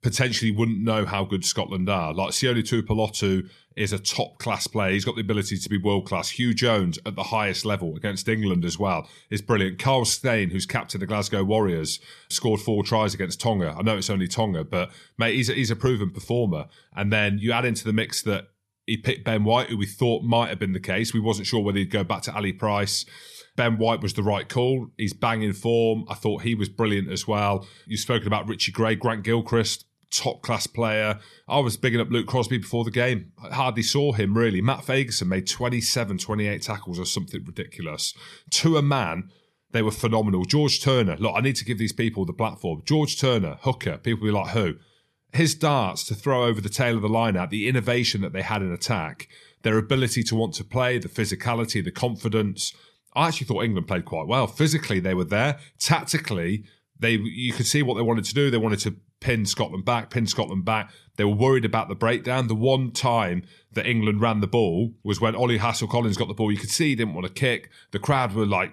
potentially wouldn't know how good Scotland are. Like Sioni Tupelotu. Is a top class player. He's got the ability to be world class. Hugh Jones at the highest level against England as well is brilliant. Carl Stein, who's captain of the Glasgow Warriors, scored four tries against Tonga. I know it's only Tonga, but mate, he's a, he's a proven performer. And then you add into the mix that he picked Ben White, who we thought might have been the case. We wasn't sure whether he'd go back to Ali Price. Ben White was the right call. He's banging form. I thought he was brilliant as well. You've spoken about Richie Gray, Grant Gilchrist top class player. I was bigging up Luke Crosby before the game. I hardly saw him really. Matt ferguson made 27, 28 tackles or something ridiculous. To a man, they were phenomenal. George Turner, look, I need to give these people the platform. George Turner, Hooker, people be like who? His darts to throw over the tail of the line at, the innovation that they had in attack, their ability to want to play, the physicality, the confidence. I actually thought England played quite well. Physically they were there. Tactically, they you could see what they wanted to do. They wanted to pin Scotland back, pin Scotland back. They were worried about the breakdown. The one time that England ran the ball was when Ollie Hassel Collins got the ball. You could see he didn't want to kick. The crowd were